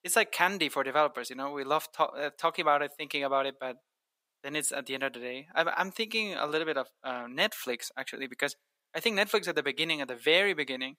it's like candy for developers you know we love to- uh, talking about it thinking about it but then it's at the end of the day i'm, I'm thinking a little bit of uh, netflix actually because I think Netflix at the beginning, at the very beginning,